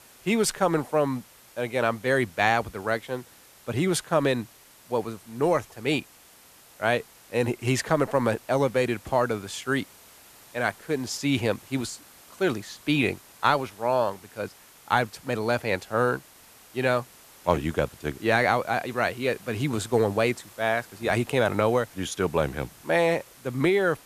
He was coming from, and again, I'm very bad with direction, but he was coming what was north to me, right? And he's coming from an elevated part of the street. And I couldn't see him. He was clearly speeding. I was wrong because i made a left-hand turn, you know. Oh, you got the ticket? Yeah, I, I, I, right. He, had, but he was going way too fast because he he came out of nowhere. You still blame him? Man, the mirror